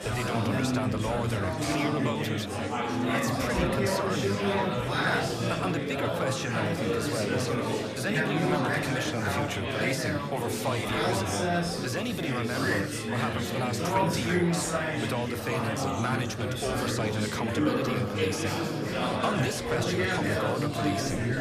that they don't understand the law, they're not clear about it. And that's pretty concerning. And the bigger question now, I think, as well, is, you know, does anybody remember the Commission on the Future of Policing over five years ago? Does anybody remember what happened for the last 20 years with all the failings of management, oversight and accountability in policing? On this question of public order policing,